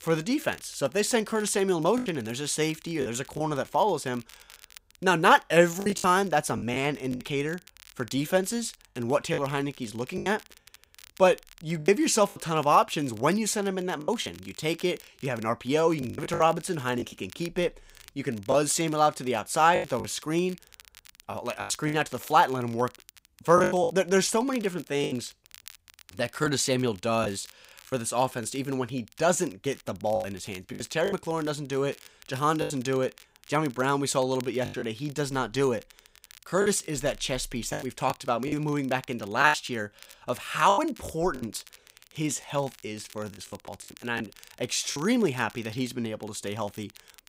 for the defense. So if they send Curtis Samuel in motion and there's a safety or there's a corner that follows him, now not every time that's a man indicator for defenses and what Taylor Heineke is looking at, but you give yourself a ton of options when you send him in that motion. You take it. You have an RPO. You can give it to Robinson. Heineke can keep it. You can buzz Samuel out to the outside and throw a screen, a, a screen out to the flat line and let him work vertical. There, there's so many different things that Curtis Samuel does for this offense, even when he doesn't get the ball in his hands. Because Terry McLaurin doesn't do it. Jahan doesn't do it. Johnny Brown, we saw a little bit yesterday. He does not do it. Curtis is that chess piece that we've talked about, even moving back into last year, of how important his health is for this football team. And I'm extremely happy that he's been able to stay healthy